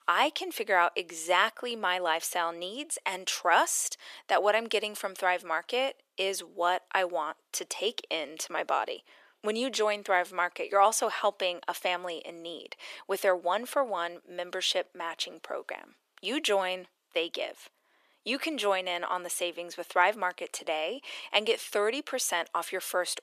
I can figure out exactly my lifestyle needs and trust that what I'm getting from Thrive Market is what I want to take into my body. When you join Thrive Market, you're also helping a family in need with their one for one membership matching program. You join, they give. You can join in on the savings with Thrive Market today and get 30% off your first